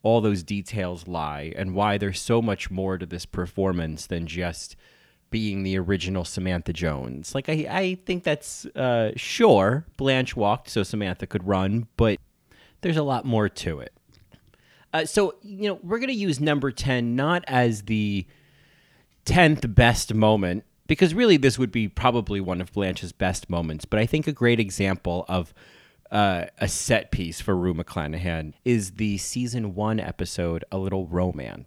all those details lie and why there's so much more to this performance than just being the original Samantha Jones. Like, I, I think that's uh, sure, Blanche walked so Samantha could run, but there's a lot more to it. Uh, so, you know, we're going to use number 10 not as the 10th best moment, because really this would be probably one of Blanche's best moments. But I think a great example of uh, a set piece for Rue McClanahan is the season one episode, A Little